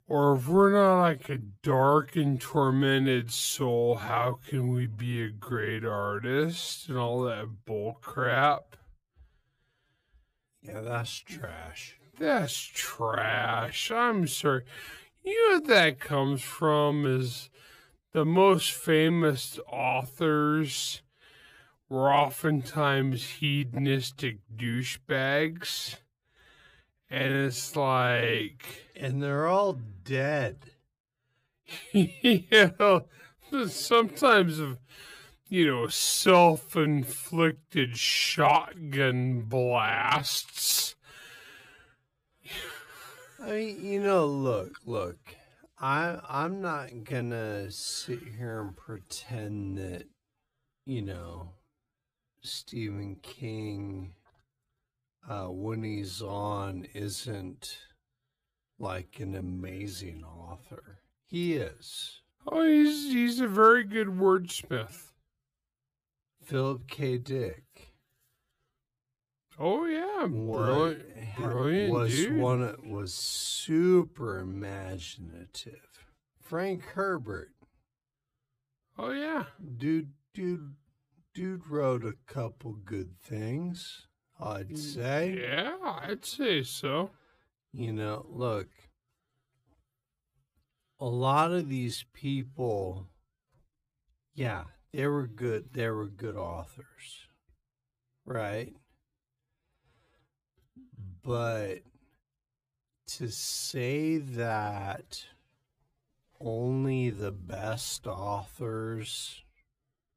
Or if we're not like a dark and tormented soul, how can we be a great artist and all that bull crap? Yeah, that's trash. That's trash. I'm sorry. You know what that comes from is the most famous authors were oftentimes hedonistic douchebags. And it's like, and they're all dead. you know, sometimes of, you know, self-inflicted shotgun blasts. I mean, you know, look, look, I, I'm not gonna sit here and pretend that you know Stephen King, uh, when he's on, isn't like an amazing author. He is. Oh, he's he's a very good wordsmith. Philip K. Dick. Oh yeah, what, brilliant. Was dude. one that was super imaginative. Frank Herbert. Oh yeah, dude, dude, dude wrote a couple good things. I'd say. Yeah, I'd say so. You know, look. A lot of these people, yeah, they were good. They were good authors, right? But to say that only the best authors